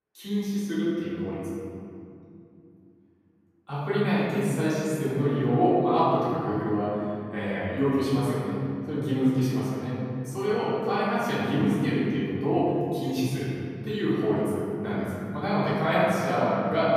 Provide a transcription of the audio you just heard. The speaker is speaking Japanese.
禁止するっていう法律。アプリ内決済システムの利用を App とか Google はえー要求しますよね。それを義務付けしますよね。それを開発者に義務付けるっていうことを禁止するっていう法律なんですよ。なので、開発者が